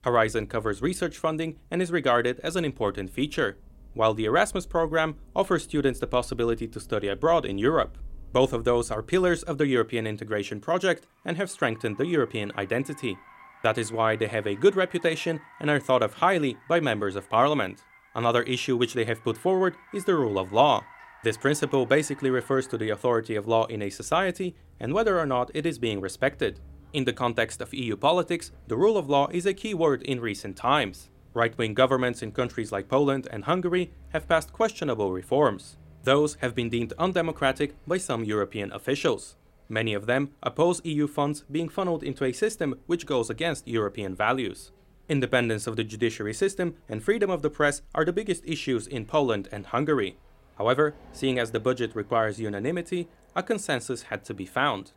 Horizon covers research funding and is regarded as an important feature, while the Erasmus program offers students the possibility to study abroad in Europe. Both of those are pillars of the European integration project and have strengthened the European identity. That is why they have a good reputation and are thought of highly by members of parliament. Another issue which they have put forward is the rule of law. This principle basically refers to the authority of law in a society and whether or not it is being respected. In the context of EU politics, the rule of law is a key word in recent times. Right wing governments in countries like Poland and Hungary have passed questionable reforms. Those have been deemed undemocratic by some European officials. Many of them oppose EU funds being funneled into a system which goes against European values. Independence of the judiciary system and freedom of the press are the biggest issues in Poland and Hungary. However, seeing as the budget requires unanimity, a consensus had to be found.